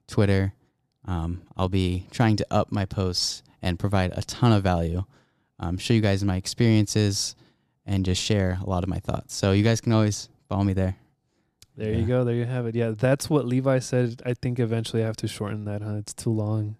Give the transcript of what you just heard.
Twitter. Um, I'll be trying to up my posts and provide a ton of value. Um, show you guys my experiences and just share a lot of my thoughts so you guys can always follow me there there yeah. you go there you have it yeah that's what Levi said I think eventually I have to shorten that huh it's too long